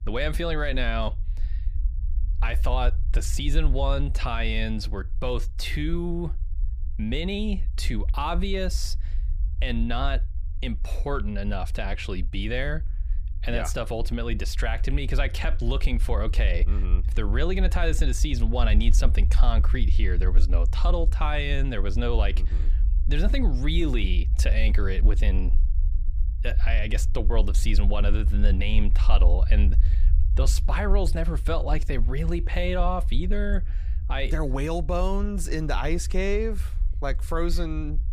the way i'm feeling right now I thought the season one tie ins were both too many, too obvious, and not important enough to actually be there. And yeah. that stuff ultimately distracted me because I kept looking for okay, mm-hmm. if they're really going to tie this into season one, I need something concrete here. There was no Tuttle tie in. There was no, like, mm-hmm. there's nothing really to anchor it within, I, I guess, the world of season one other than the name Tuttle. And those spirals never felt like they really paid off either. I are whale bones in the ice cave, like frozen